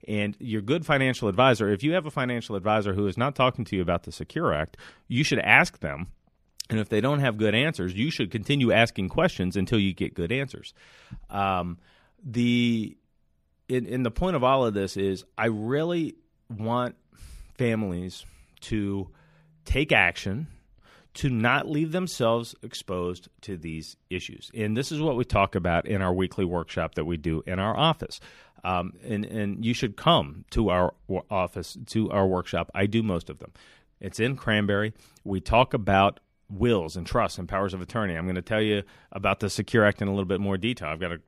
and your good financial advisor if you have a financial advisor who is not talking to you about the secure act you should ask them and if they don't have good answers you should continue asking questions until you get good answers um, the and in, in the point of all of this is i really want families to take action to not leave themselves exposed to these issues, and this is what we talk about in our weekly workshop that we do in our office, um, and and you should come to our office to our workshop. I do most of them. It's in Cranberry. We talk about wills and trusts and powers of attorney. I'm going to tell you about the Secure Act in a little bit more detail. I've got a,